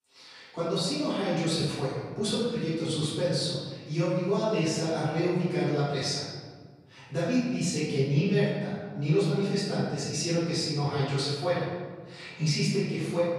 Cuando Sinohydro se fue, puso el proyecto en suspenso y obligó a Dessa a reubicar la presa. David dice que ni Berta ni los manifestantes hicieron que Sinohydro se fuera. Insiste que fue